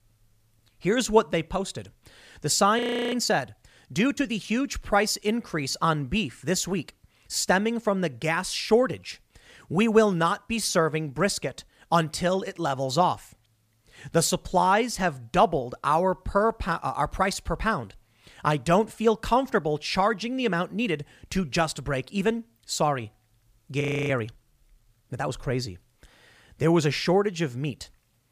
Here's what they posted. The sign said Due to the huge price increase on beef this week, stemming from the gas shortage, we will not be serving brisket until it levels off. The supplies have doubled our, per po- our price per pound. I don't feel comfortable charging the amount needed to just break even. Sorry, Gary. Now, that was crazy. There was a shortage of meat